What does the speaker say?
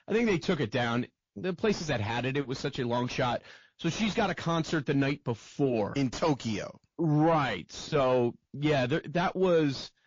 I think they took it down. The places that had it, it was such a long shot. So she's got a concert the night before in Tokyo. Right, so yeah, there, that was